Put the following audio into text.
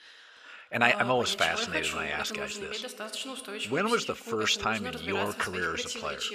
And I, I'm always fascinated when I ask guys this: When was the first time in your career as a player